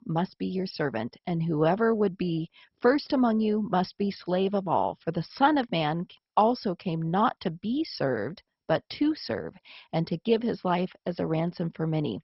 must be your servant, and whoever would be first among you must be slave of all. For the Son of Man also came not to be served, but to serve and to give his life as a ransom for many.